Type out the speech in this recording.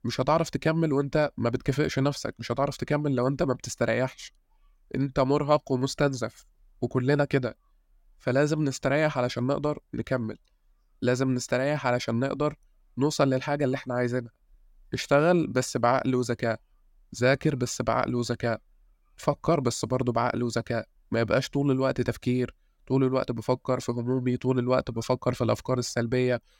مش هتعرف تكمل وانت ما بتكافئش نفسك مش هتعرف تكمل لو انت ما بتستريحش انت مرهق ومستنزف وكلنا كده فلازم نستريح علشان نقدر نكمل لازم نستريح علشان نقدر نوصل للحاجة اللي احنا عايزينها اشتغل بس بعقل وذكاء ذاكر بس بعقل وذكاء فكر بس برضه بعقل وذكاء ما يبقاش طول الوقت تفكير طول الوقت بفكر في همومي طول الوقت بفكر في الافكار السلبيه